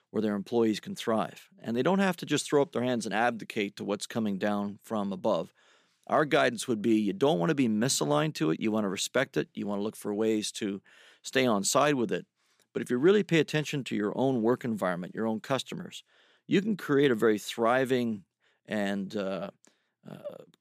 where their employees can thrive. And they don't have to just throw up their hands and abdicate to what's coming down from above. Our guidance would be: you don't want to be misaligned to it. You want to respect it. You want to look for ways to stay on side with it. But if you really pay attention to your own work environment, your own customers you can create a very thriving and uh, uh,